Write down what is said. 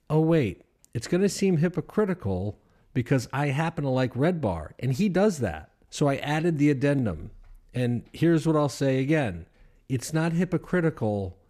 oh, wait, it's gonna seem hypocritical because I happen to like Red Bar, and he does that. So I added the addendum. And here's what I'll say again it's not hypocritical